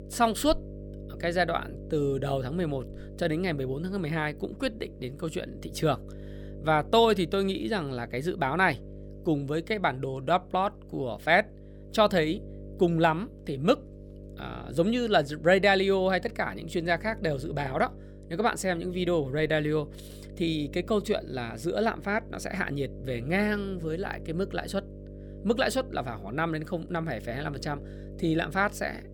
song suốt ở cái giai đoạn từ đầu tháng 11 cho đến ngày 14 tháng 12 cũng quyết định đến câu chuyện thị trường. Và tôi thì tôi nghĩ rằng là cái dự báo này cùng với cái bản đồ dot plot của Fed cho thấy cùng lắm thì mức À, giống như là Ray Dalio hay tất cả những chuyên gia khác đều dự báo đó. Nếu các bạn xem những video của Ray Dalio thì cái câu chuyện là giữa lạm phát nó sẽ hạ nhiệt về ngang với lại cái mức lãi suất. Mức lãi suất là vào khoảng 5 đến 0.525% thì lạm phát sẽ